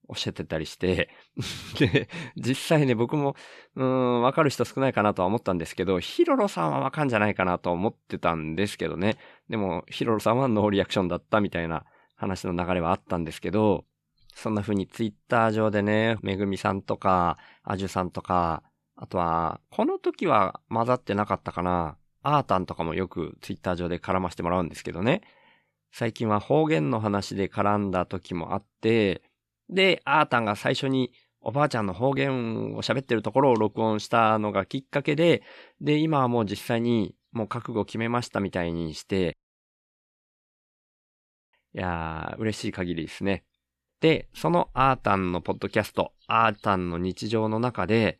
教えてたりして。で、実際ね、僕も、うん、わかる人少ないかなとは思ったんですけど、ヒロロさんはわかんじゃないかなと思ってたんですけどね。でも、ヒロロさんはノーリアクションだったみたいな話の流れはあったんですけど、そんな風にツイッター上でね、めぐみさんとか、あじゅさんとか、あとは、この時は混ざってなかったかな。あーたんとかもよくツイッター上で絡ませてもらうんですけどね。最近は方言の話で絡んだ時もあって、で、アータンが最初におばあちゃんの方言を喋ってるところを録音したのがきっかけで、で、今はもう実際にもう覚悟を決めましたみたいにして。いやー、嬉しい限りですね。で、そのアータンのポッドキャスト、アータンの日常の中で